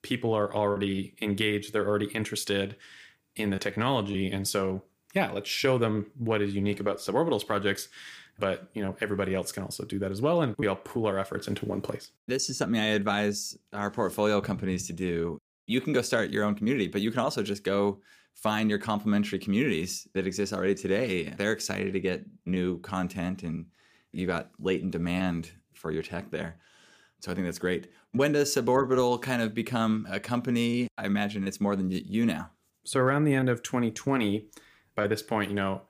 people are already engaged they're already interested in the technology and so yeah let's show them what is unique about suborbital's projects but you know everybody else can also do that as well and we all pool our efforts into one place this is something i advise our portfolio companies to do you can go start your own community but you can also just go find your complementary communities that exist already today they're excited to get new content and you've got latent demand for your tech there so I think that's great. When does suborbital kind of become a company? I imagine it's more than you now. So around the end of 2020, by this point, you know,